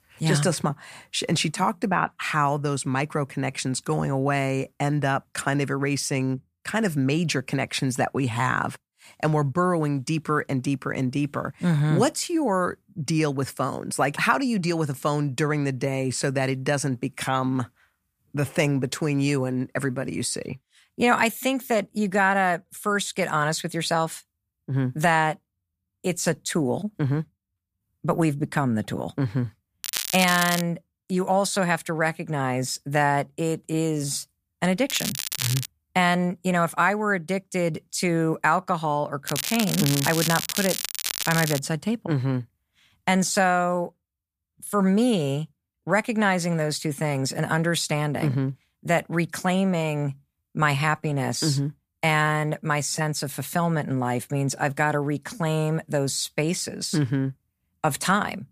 Yeah. Just a smile. And she talked about how those micro connections going away end up kind of erasing kind of major connections that we have. And we're burrowing deeper and deeper and deeper. Mm-hmm. What's your deal with phones? Like, how do you deal with a phone during the day so that it doesn't become the thing between you and everybody you see? You know, I think that you gotta first get honest with yourself mm-hmm. that it's a tool mm-hmm. but we've become the tool mm-hmm. and you also have to recognize that it is an addiction mm-hmm. and you know if i were addicted to alcohol or cocaine mm-hmm. i would not put it by my bedside table mm-hmm. and so for me recognizing those two things and understanding mm-hmm. that reclaiming my happiness mm-hmm. And my sense of fulfillment in life means I've got to reclaim those spaces mm-hmm. of time